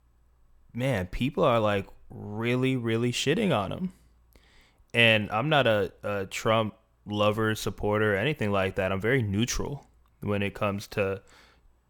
man, people are like really, really shitting on him. And I'm not a, a Trump lover, supporter, or anything like that. I'm very neutral when it comes to,